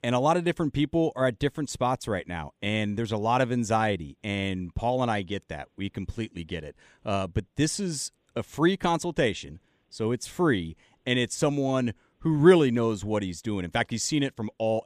and a lot of different people are at different spots right now. And there's a lot of anxiety. And Paul and I get that. We completely get it. Uh, but this is a free consultation, so it's free, and it's someone. Who really knows what he's doing? In fact, he's seen it from all